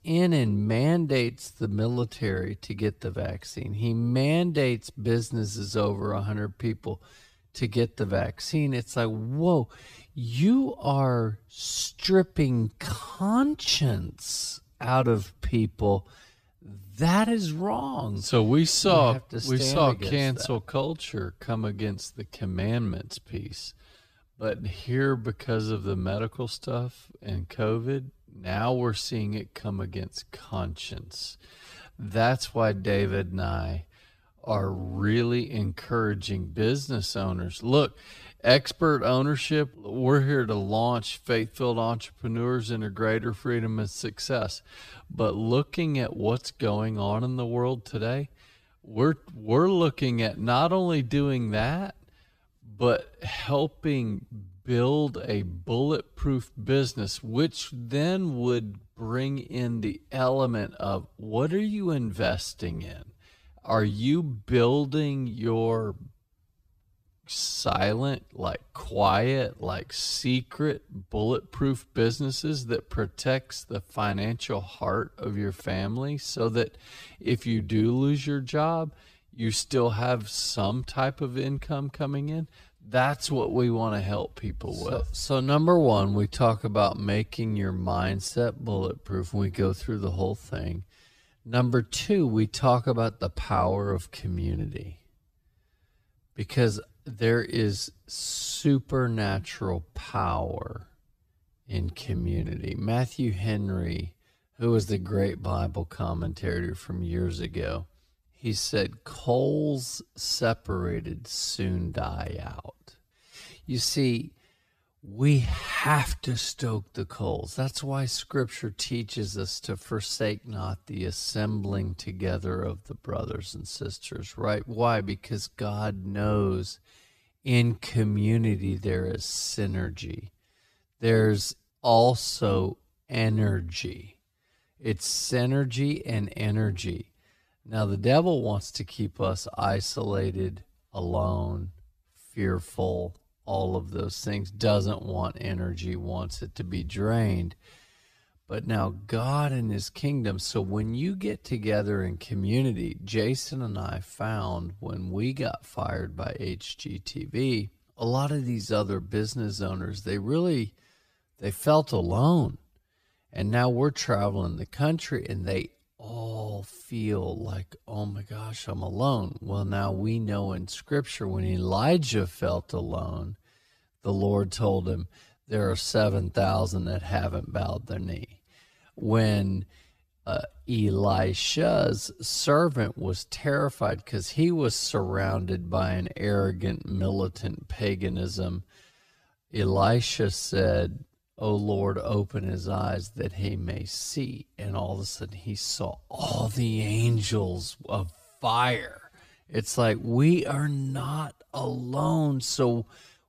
in and mandates the military to get the vaccine he mandates businesses over 100 people to get the vaccine it's like whoa you are stripping conscience out of people that is wrong so we saw we, we saw cancel that. culture come against the commandments piece but here because of the medical stuff and covid now we're seeing it come against conscience that's why david and i are really encouraging business owners. Look, expert ownership, we're here to launch faith filled entrepreneurs into greater freedom and success. But looking at what's going on in the world today, we're, we're looking at not only doing that, but helping build a bulletproof business, which then would bring in the element of what are you investing in? Are you building your business? silent, like quiet, like secret, bulletproof businesses that protects the financial heart of your family so that if you do lose your job, you still have some type of income coming in. That's what we want to help people with. So number one, we talk about making your mindset bulletproof and we go through the whole thing. Number two, we talk about the power of community because there is supernatural power in community. Matthew Henry, who was the great Bible commentator from years ago, he said coals separated soon die out. You see we have to stoke the coals that's why scripture teaches us to forsake not the assembling together of the brothers and sisters right why because god knows in community there is synergy there's also energy it's synergy and energy now the devil wants to keep us isolated alone fearful all of those things doesn't want energy wants it to be drained but now god and his kingdom so when you get together in community jason and i found when we got fired by hgtv a lot of these other business owners they really they felt alone. And now we're traveling the country and they all feel like, oh my gosh, I'm alone. Well, now we know in scripture when Elijah felt alone, the Lord told him, there are 7,000 that haven't bowed their knee. When uh, Elisha's servant was terrified because he was surrounded by an arrogant, militant paganism, Elisha said, Oh Lord, open his eyes that he may see. And all of a sudden he saw all the angels of fire. It's like, we are not alone. So,